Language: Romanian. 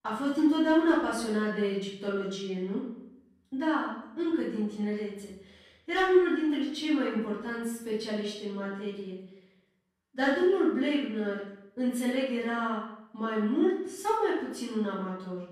a fost întotdeauna pasionat de egiptologie, nu? Da, încă din tinerețe. Era unul dintre cei mai importanți specialiști în materie. Dar domnul Blaibner, înțeleg, era mai mult sau mai puțin un amator?